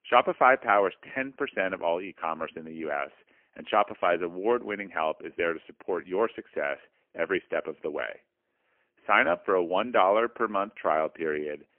Shopify powers 10% of all e-commerce in the US, and Shopify's award-winning help is there to support your success every step of the way. Sign up for a $1 per month trial period